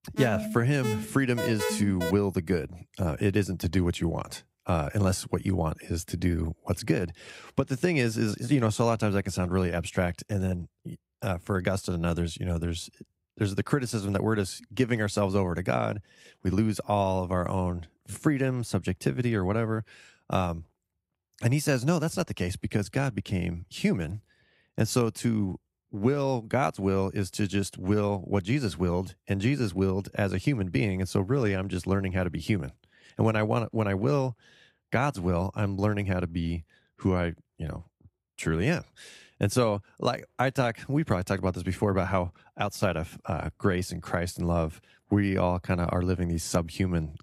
yeah, for him, freedom is to will the good, uh, it isn't to do what you want. Uh, unless what you want is to do what's good but the thing is, is is you know so a lot of times that can sound really abstract and then uh, for Augustine and others you know there's there's the criticism that we're just giving ourselves over to god we lose all of our own freedom subjectivity or whatever um, and he says no that's not the case because god became human and so to will god's will is to just will what jesus willed and jesus willed as a human being and so really i'm just learning how to be human and when i want, when i will god's will i'm learning how to be who i you know truly am and so like i talk we probably talked about this before about how outside of uh, grace and christ and love we all kind of are living these subhuman